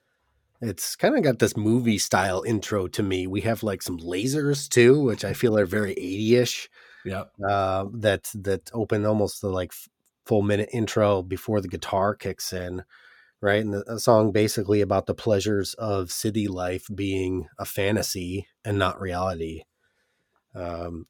It's kind of got this movie style intro to me. We have like some lasers too, which I feel are very 80 ish yep. uh, that, that open almost to like. Full minute intro before the guitar kicks in, right? And the a song basically about the pleasures of city life being a fantasy and not reality. Um,